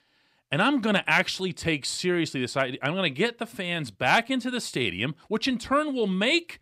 And I'm going to actually take seriously this idea. I'm going to get the fans back into the stadium, which in turn will make